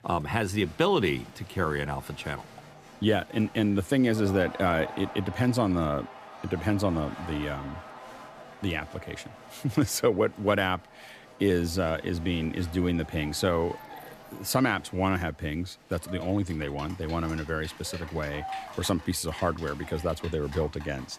um, has the ability to carry an alpha channel. Yeah. And, and the thing is, is that uh, it, it depends on the, it depends on the, the, um the application. so, what what app is uh, is being is doing the ping? So, some apps want to have pings. That's the only thing they want. They want them in a very specific way, or some pieces of hardware because that's what they were built